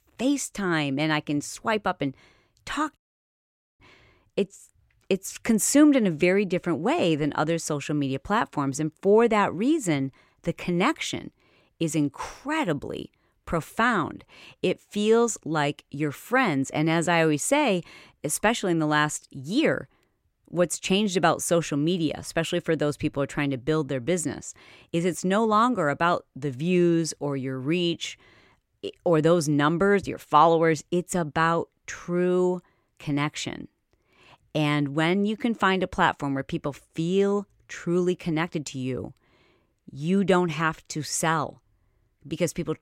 FaceTime and I can swipe up and talk it's it's consumed in a very different way than other social media platforms and for that reason the connection is incredibly profound it feels like your friends and as I always say especially in the last year What's changed about social media, especially for those people who are trying to build their business, is it's no longer about the views or your reach or those numbers, your followers. It's about true connection. And when you can find a platform where people feel truly connected to you, you don't have to sell because people,